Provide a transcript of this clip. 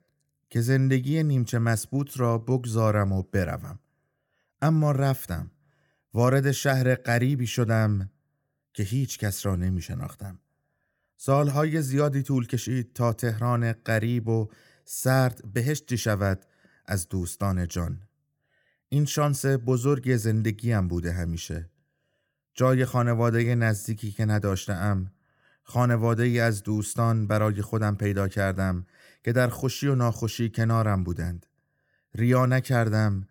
که زندگی نیمچه مسبوط را بگذارم و بروم اما رفتم وارد شهر غریبی شدم که هیچ کس را نمی شناختم سالهای زیادی طول کشید تا تهران قریب و سرد بهشتی شود از دوستان جان این شانس بزرگ زندگیم هم بوده همیشه جای خانواده نزدیکی که نداشتم خانواده ای از دوستان برای خودم پیدا کردم که در خوشی و ناخوشی کنارم بودند. ریا نکردم